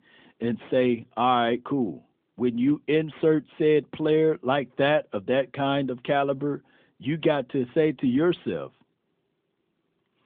and say, all right, cool. When you insert said player like that of that kind of caliber, you got to say to yourself,